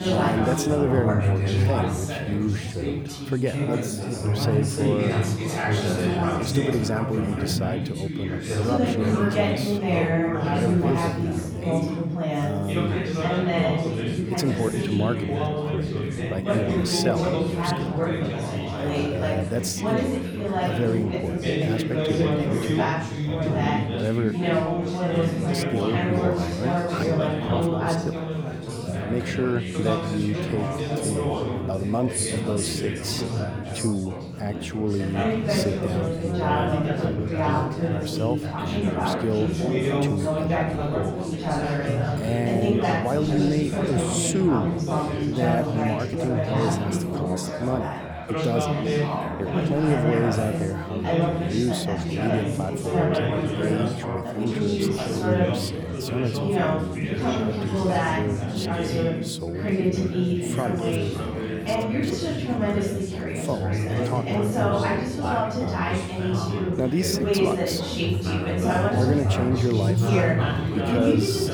and that's another very important thing which you shouldn't forget let's you know say for um, a stupid example you decide to open up a dropship business or you know whatever it is at the end of the day um it's important to market it correctly right you want to sell your skill and uh that's you know a very important aspect to look into uh you know whatever skill you want to learn highly profitable skill uh, make sure that you take you know about a month of those six to actually sit down and learn how to market yourself and your skill to other people and while you may assume that marketing always has to cost money it doesn't there are plenty of ways out there how you can use social media platforms and engage with interest groups and so on and so forth uh, to get your skill sold or in front of people at least so that you can get them on the phone and talk to them right now these six months uh, are going to change your life forever because